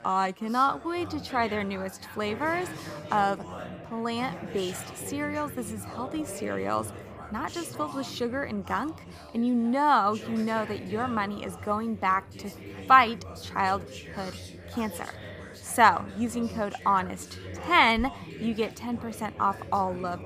I cannot wait to try their newest flavors of plant based cereals. This is healthy cereals. Not just filled with sugar and gunk. And you know, you know that your money is going back to fight childhood cancer. So, using code HONEST10, you get 10% off all